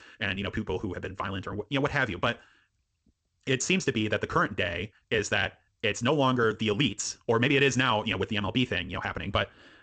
and you know people who have been violent or you know what have you but it seems to be that the current day is that It's no longer the elites, or maybe it is now, you know, with the MLB thing, you know, happening, but